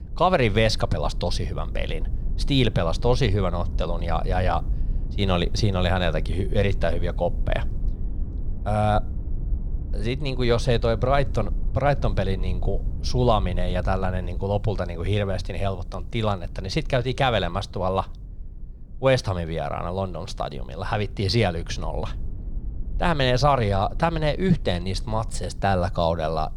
kaveri Veska pelasi tosi hyvän pelin, Steel pelasi tosi hyvän ottelun ja, ja, ja siinä, oli, oli häneltäkin hy, erittäin hyviä koppeja. Äh, sitten jos ei toi Brighton, Brighton pelin sulaminen ja tällainen lopulta hirveästi helpottanut tilannetta, niin sitten käytiin kävelemässä tuolla West Hamin vieraana London Stadiumilla, hävittiin siellä 1 nolla. Tämä menee, sarjaa, tämä menee yhteen niistä matseista tällä kaudella,